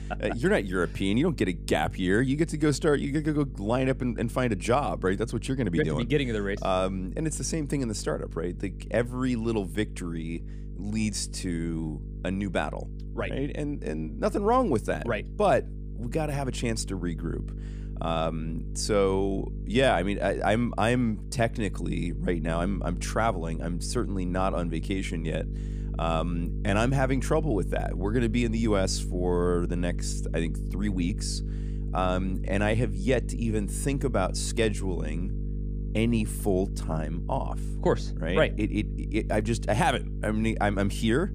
uh, you're not European. You don't get a gap year. You get to go start. You get to go line up and, and find a job, right? That's what you're going you to be doing. getting in the race, um, and it's the same thing in the startup, right? Like every little victory. Leads to a new battle, right. right? And and nothing wrong with that, right? But we got to have a chance to regroup. Um, so yeah, I mean, I, I'm I'm technically right now, I'm I'm traveling. I'm certainly not on vacation yet, um, and I'm having trouble with that. We're going to be in the U.S. for the next, I think, three weeks, um, and I have yet to even think about scheduling. Any full time off? Of course, right? Right. It, it, it, I just I haven't. I'm, I'm I'm here,